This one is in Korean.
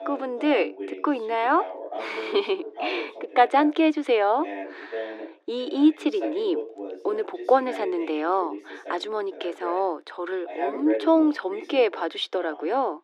듣고 있나요? 끝까지 함께 해주세요. 2272님 오늘 복권을 샀는데요. 아주머니께서 저를 엄청 젊게 봐주시더라고요.